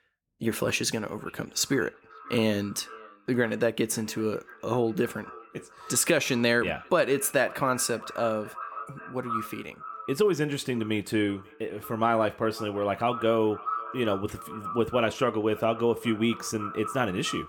your flesh is going to overcome the spirit and granted that gets into a, a whole different it's, discussion there yeah. but it's that concept of what are you feeding it's always interesting to me too for my life personally where like i'll go you know with with what i struggle with i'll go a few weeks and it's not an issue